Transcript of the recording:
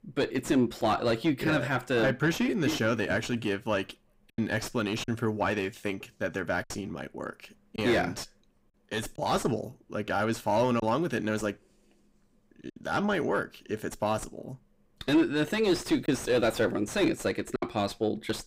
But it's implied, like you kind yeah. of have to. I appreciate in the it, show they actually give like an explanation for why they think that their vaccine might work and yeah. it's plausible like i was following along with it and i was like that might work if it's possible and the thing is too because that's what everyone's saying it's like it's not possible